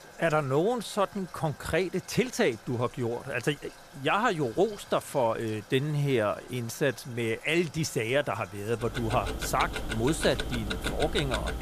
Er der nogen sådan konkrete tiltag, du har gjort? Altså, jeg har jo rost dig for øh, denne her indsats med alle de sager, der har været, hvor du har sagt modsat dine forgængere,